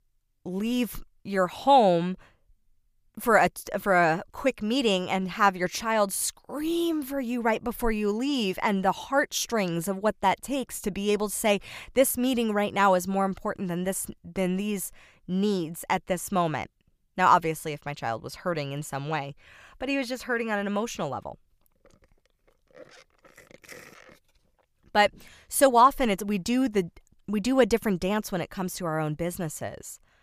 leave your home for a for a quick meeting and have your child scream for you right before you leave and the heartstrings of what that takes to be able to say this meeting right now is more important than this than these needs at this moment now obviously if my child was hurting in some way but he was just hurting on an emotional level but so often it's, we do the, we do a different dance when it comes to our own businesses